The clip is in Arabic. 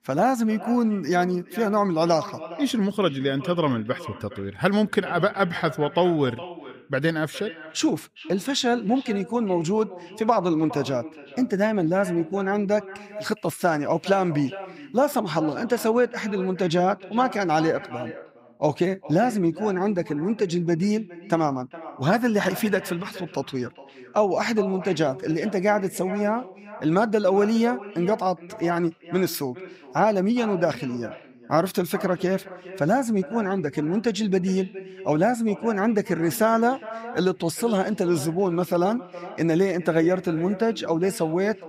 فلازم يكون يعني فيها نوع من العلاقة ايش المخرج اللي انتظره من البحث والتطوير؟ هل ممكن ابحث واطور بعدين افشل؟ شوف الفشل ممكن يكون موجود في بعض المنتجات، انت دائما لازم يكون عندك الخطة الثانية او بلان بي، لا سمح الله انت سويت احد المنتجات وما كان عليه اقبال، اوكي؟ لازم يكون عندك المنتج البديل تماما، وهذا اللي حيفيدك في البحث والتطوير، او احد المنتجات اللي انت قاعد تسويها المادة الأولية انقطعت يعني من السوق عالميا وداخليا عرفت الفكرة كيف فلازم يكون عندك المنتج البديل أو لازم يكون عندك الرسالة اللي توصلها أنت للزبون مثلا إن ليه أنت غيرت المنتج أو ليه سويت